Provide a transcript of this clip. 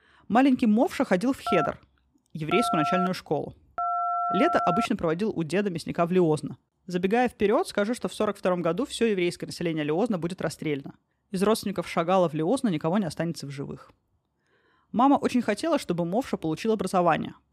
Маленький Мовша ходил в Хедр, еврейскую начальную школу, Лето обычно проводил у деда мясника в Лиозно. Забегая вперед, скажу, что в 1942 году все еврейское население Лиозно будет расстреляно. Из родственников Шагала в Лиозно никого не останется в живых. Мама очень хотела, чтобы Мовша получил образование,